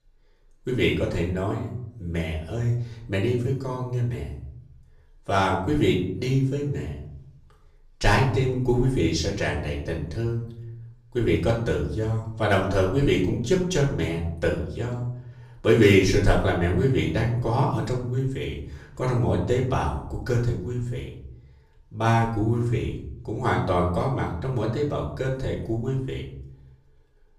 quý vị có thể nói mẹ ơi mẹ đi với con nghe mẹ và quý vị đi với mẹ trái tim của quý vị sẽ tràn đầy tình thương quý vị có tự do và đồng thời quý vị cũng giúp cho mẹ tự do bởi vì sự thật là mẹ quý vị đang có ở trong quý vị có trong mỗi tế bào của cơ thể quý vị ba của quý vị cũng hoàn toàn có mặt trong mỗi tế bào cơ thể của quý vị